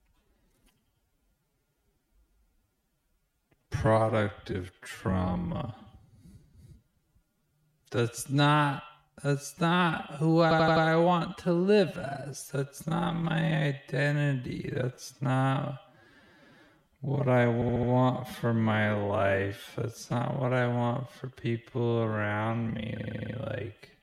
product of trauma. That's not that's not who I want to live as. That's not my identity. That's not what I want for my life. That's not what I want for people around me. Like